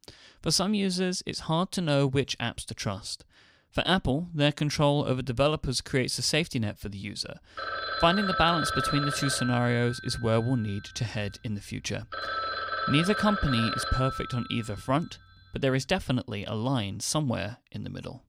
For some users, it's hard to know which apps to trust. For Apple, their control over developers creates a safety net for the user. Finding the balance between the two scenarios is where we'll need to head in the future neither company is perfect on either front but there is definitely a line somewhere in the middle